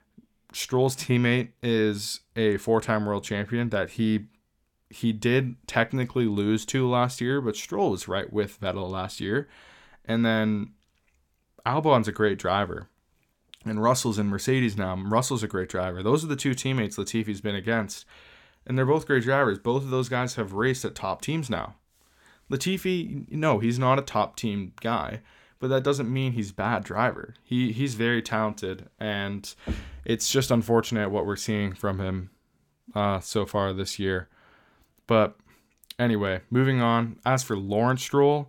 Stroll's teammate is a four time world champion that he he did technically lose to last year, but Stroll was right with Vettel last year. And then Albon's a great driver, and Russell's in Mercedes now. Russell's a great driver. Those are the two teammates Latifi's been against, and they're both great drivers. Both of those guys have raced at top teams now. Latifi, no, he's not a top team guy, but that doesn't mean he's a bad driver. He, he's very talented, and it's just unfortunate what we're seeing from him uh, so far this year. But anyway, moving on. As for Lawrence Stroll,